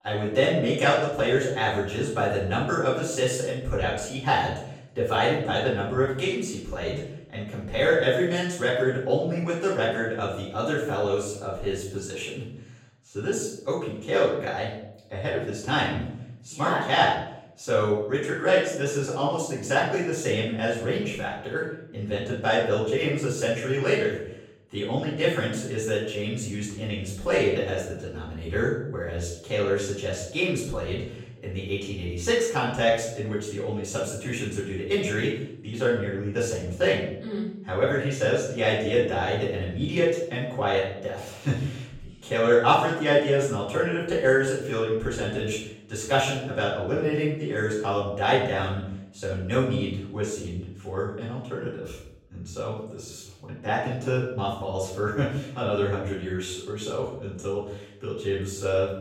I would then make out the player's averages by the number of assists and putouts he had, divided by the number of games he played, and compare every man's record only with the record of the other fellows of his position. So this OP Kaler guy. Ahead of his time, smart yeah. cat. So Richard writes this is almost exactly the same as Range Factor, invented by Bill James a century later. The only difference is that James used innings played as the denominator whereas Keller suggests games played in the 1886 context in which the only substitutions are due to injury these are nearly the same thing. Mm. However, he says the idea died an immediate and quiet death. Keller offered the idea as an alternative to errors and fielding percentage discussion about eliminating the errors column died down so no need was seen for an alternative. And so this went back into mothballs for another 100 years or so until Bill James uh,